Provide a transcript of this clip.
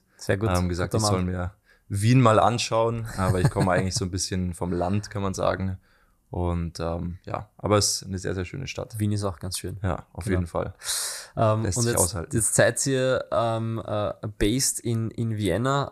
Sehr gut. Haben um, gesagt, das ich soll mir Wien mal anschauen. Aber ich komme eigentlich so ein bisschen vom Land, kann man sagen. Und um, ja, aber es ist eine sehr, sehr schöne Stadt. Wien ist auch ganz schön. Ja, auf ja. jeden Fall. Um, Lässt sich jetzt, aushalten. Und jetzt seid ihr um, uh, based in, in Vienna.